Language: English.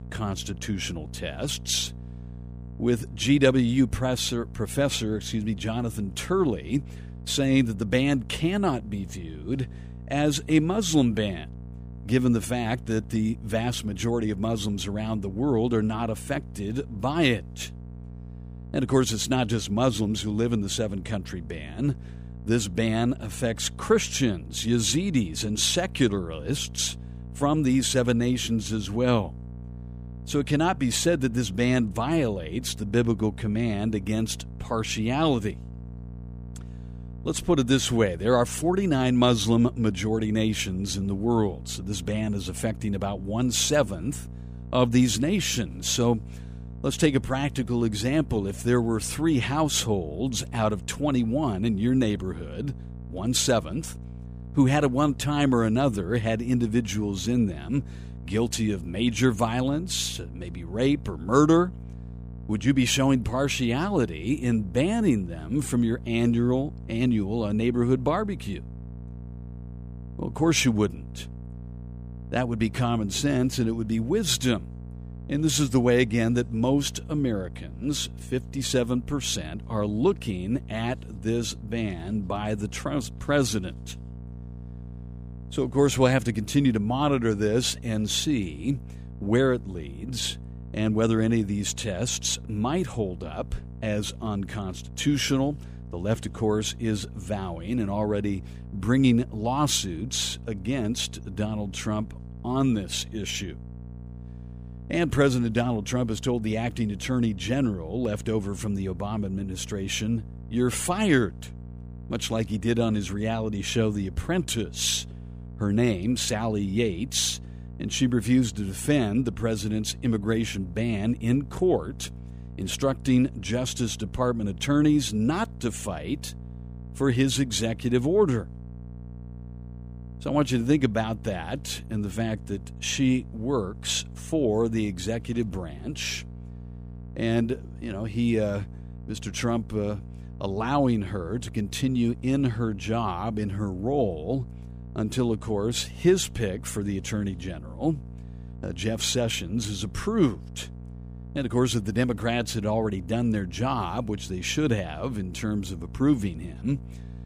constitutional tests. With GWU professor, excuse me, Jonathan Turley, saying that the ban cannot be viewed as a Muslim ban, given the fact that the vast majority of Muslims around the world are not affected by it, and of course, it's not just Muslims who live in the seven-country ban. This ban affects Christians, Yazidis, and secularists from these seven nations as well. So, it cannot be said that this ban violates the biblical command against partiality. Let's put it this way there are 49 Muslim majority nations in the world. So, this ban is affecting about one seventh of these nations. So, let's take a practical example. If there were three households out of 21 in your neighborhood, one seventh, who had at one time or another had individuals in them, Guilty of major violence, maybe rape or murder, would you be showing partiality in banning them from your annual, annual neighborhood barbecue? Well, of course you wouldn't. That would be common sense and it would be wisdom. And this is the way, again, that most Americans, 57%, are looking at this ban by the Trump's president. So, of course, we'll have to continue to monitor this and see where it leads and whether any of these tests might hold up as unconstitutional. The left, of course, is vowing and already bringing lawsuits against Donald Trump on this issue. And President Donald Trump has told the acting attorney general, left over from the Obama administration, you're fired, much like he did on his reality show, The Apprentice. Her name Sally Yates, and she refused to defend the president's immigration ban in court, instructing Justice Department attorneys not to fight for his executive order. So I want you to think about that, and the fact that she works for the executive branch, and you know, he, uh, Mr. Trump, uh, allowing her to continue in her job, in her role. Until, of course, his pick for the Attorney general, uh, Jeff Sessions, is approved, and of course, if the Democrats had already done their job, which they should have in terms of approving him,